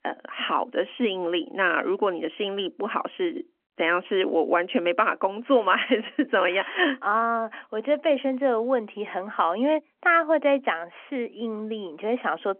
呃好的适应力？那如果你的适应力不好是？怎样是我完全没办法工作吗？还是怎么样啊？Uh, 我觉得背身这个问题很好，因为大家会在讲适应力，你就会想说